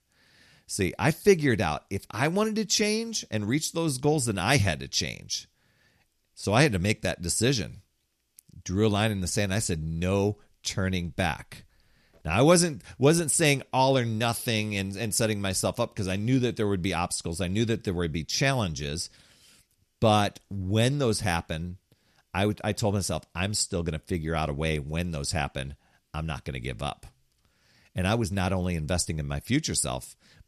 See, I figured out if I wanted to change and reach those goals, then I had to change. So, I had to make that decision. Drew a line in the sand. I said, no turning back. Now, I wasn't, wasn't saying all or nothing and, and setting myself up because I knew that there would be obstacles. I knew that there would be challenges. But when those happen, I, w- I told myself, I'm still going to figure out a way when those happen. I'm not going to give up. And I was not only investing in my future self,